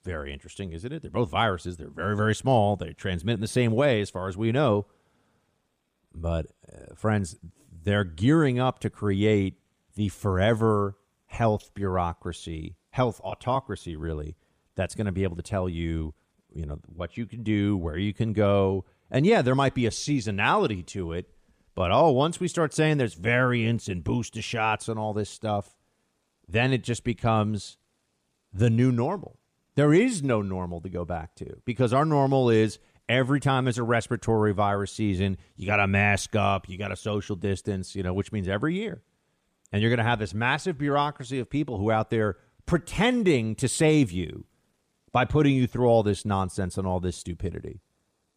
very interesting isn't it they're both viruses they're very very small they transmit in the same way as far as we know but uh, friends they're gearing up to create the forever health bureaucracy health autocracy really that's going to be able to tell you you know what you can do where you can go and yeah there might be a seasonality to it but oh, once we start saying there's variants and booster shots and all this stuff, then it just becomes the new normal. There is no normal to go back to because our normal is every time there's a respiratory virus season, you got to mask up, you got to social distance, you know, which means every year. And you're going to have this massive bureaucracy of people who are out there pretending to save you by putting you through all this nonsense and all this stupidity.